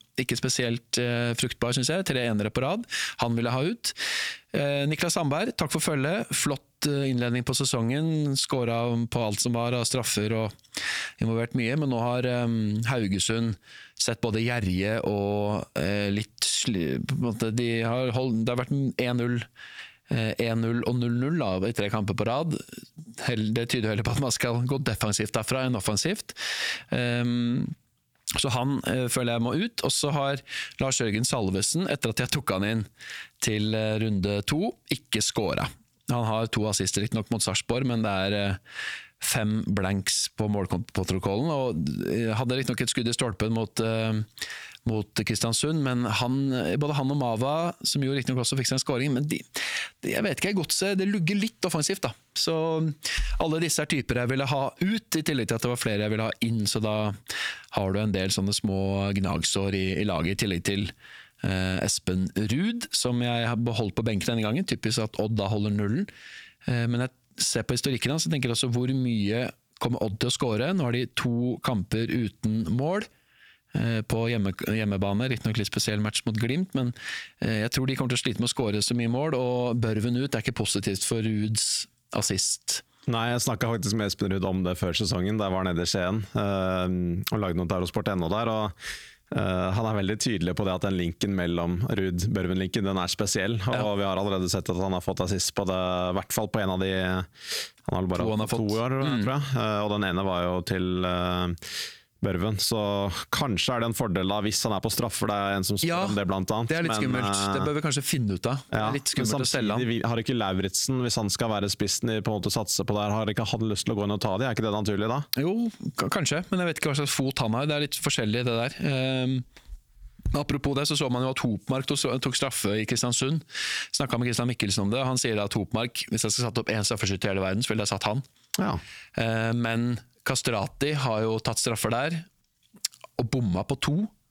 ikke spesielt eh, fruktbar, syns jeg. Tre enere på rad. Han ville ha ut. Eh, Niklas Sandberg, takk for følget. Flott eh, innledning på sesongen. Skåra på alt som var av straffer og involvert mye. Men nå har eh, Haugesund sett både gjerje og eh, litt på en måte, de har hold... Det har vært en 1-0. E0 og 00 i tre kamper på rad. Det tyder heller på at man skal gå defensivt derfra enn offensivt. Så han føler jeg må ut. Og så har Lars-Jørgen Salvesen, etter at jeg tok han inn til runde to, ikke scora. Han har to assister ikke nok mot Sarpsborg, men det er fem blanks på målprotokollen. og hadde riktignok et skudd i stolpen mot mot Kristiansund, Men han, både han og Mava, som jo ikke nok også en scoring, men de, de, jeg vet ikke. jeg Godset lugger litt offensivt, da. Så alle disse er typer jeg ville ha ut, i tillegg til at det var flere jeg ville ha inn. Så da har du en del sånne små gnagsår i, i laget, i tillegg til eh, Espen Ruud, som jeg har beholdt på benken denne gangen. Typisk at Odd da holder nullen. Eh, men jeg ser på historikken hans og tenker jeg også hvor mye kommer Odd til å skåre. Nå har de to kamper uten mål. På hjemme, hjemmebane, litt spesiell match mot Glimt, men jeg tror de kommer til å slite med å skåre så mye mål. Og Børven ut er ikke positivt for Ruuds assist. Nei, jeg snakka med Espen Ruud om det før sesongen, da jeg var nede i Skien. Han er veldig tydelig på det at den linken mellom Ruud linken den er spesiell. Og, ja. og Vi har allerede sett at han har fått assist på det, i hvert fall på en av de Han har bare hatt to i år, mm. jeg, tror jeg. Og den ene var jo til øh, Børven. Så kanskje er det en fordel, da, hvis han er på straff. Ja, om det, blant annet. det er litt men, skummelt. Det bør vi kanskje finne ut av. Ja, har ikke Lauritzen, hvis han skal være spissen, hatt lyst til å gå inn og ta dem? Er ikke det naturlig, da? Jo, kanskje, men jeg vet ikke hva slags fot han har. Det er litt forskjellig, det der. Eh, apropos det, så så man jo at Hopmark tok straffe i Kristiansund. Snakka med Kristian Mikkelsen om det. Han sier da at Hopmark, hvis jeg skal satte opp én straffeskyting i hele verden, så ville det vært ha han. Ja. Eh, men Castrati har jo tatt straffer der og bomma på to